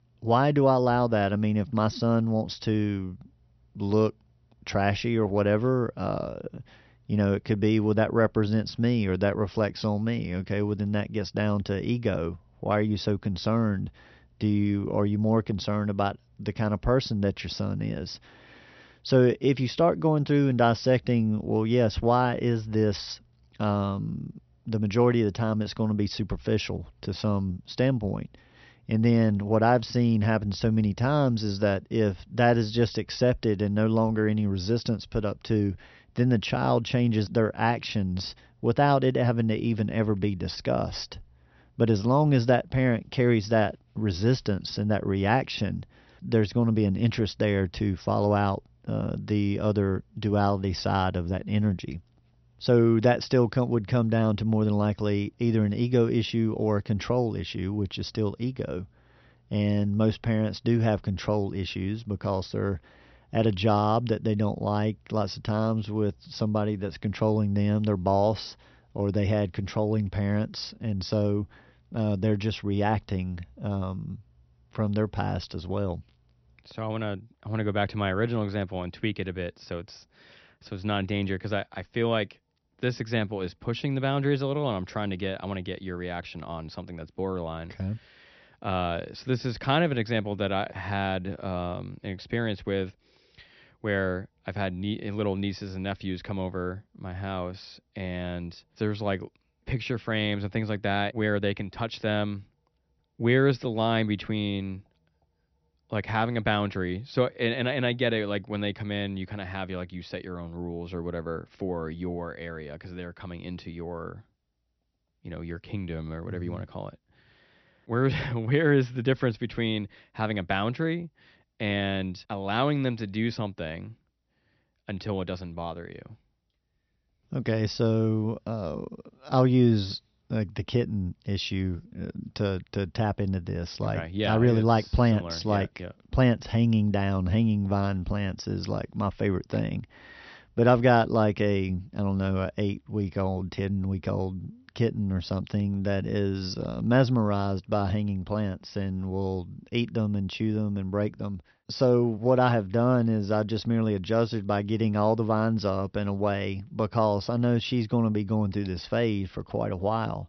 why do I allow that? I mean, if my son wants to look trashy or whatever, uh, you know, it could be well that represents me or that reflects on me. Okay, well then that gets down to ego. Why are you so concerned? Do you are you more concerned about the kind of person that your son is? So if you start going through and dissecting, well, yes, why is this? Um, the majority of the time, it's going to be superficial to some standpoint. And then, what I've seen happen so many times is that if that is just accepted and no longer any resistance put up to, then the child changes their actions without it having to even ever be discussed. But as long as that parent carries that resistance and that reaction, there's going to be an interest there to follow out uh, the other duality side of that energy. So that still com- would come down to more than likely either an ego issue or a control issue, which is still ego. And most parents do have control issues because they're at a job that they don't like. Lots of times with somebody that's controlling them, their boss, or they had controlling parents, and so uh, they're just reacting um, from their past as well. So I want to I want to go back to my original example and tweak it a bit so it's so it's not in danger because I, I feel like. This example is pushing the boundaries a little and I'm trying to get, I want to get your reaction on something that's borderline. Okay. Uh, so this is kind of an example that I had um, an experience with where I've had ne- little nieces and nephews come over my house and there's like picture frames and things like that where they can touch them. Where is the line between... Like having a boundary, so and, and and I get it. Like when they come in, you kind of have you like you set your own rules or whatever for your area because they're coming into your, you know, your kingdom or whatever you want to call it. Where, where is the difference between having a boundary and allowing them to do something until it doesn't bother you? Okay, so uh, I'll use like the kitten issue uh, to to tap into this like right. yeah, i really like plants similar. like yeah, yeah. plants hanging down hanging vine plants is like my favorite thing but i've got like a i don't know a 8 week old 10 week old kitten or something that is uh, mesmerized by hanging plants and will eat them and chew them and break them so, what I have done is I've just merely adjusted by getting all the vines up in a way because I know she's going to be going through this phase for quite a while.